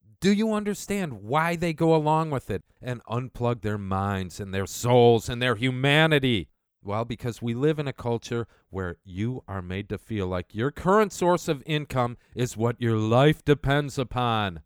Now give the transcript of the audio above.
Do you understand why they go along with it and unplug their minds and their souls and their humanity? Well, because we live in a culture where you are made to feel like your current source of income is what your life depends upon.